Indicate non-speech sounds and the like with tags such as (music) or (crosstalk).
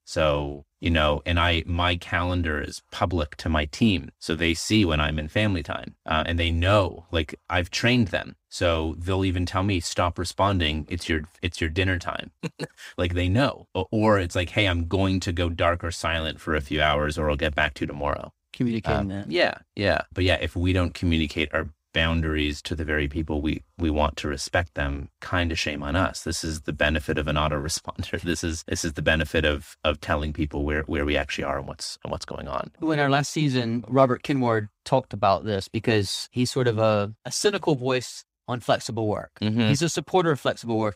So you know, and I my calendar is public to my team, so they see when I'm in family time, uh, and they know. Like I've trained them, so they'll even tell me stop responding. It's your it's your dinner time, (laughs) like they know. Or it's like, hey, I'm going to go dark or silent for a few hours, or I'll get back to you tomorrow. Communicating um, that, yeah, yeah, but yeah, if we don't communicate our boundaries to the very people we we want to respect them kind of shame on us this is the benefit of an auto responder. this is this is the benefit of of telling people where where we actually are and what's and what's going on in our last season robert kinward talked about this because he's sort of a, a cynical voice on flexible work mm-hmm. he's a supporter of flexible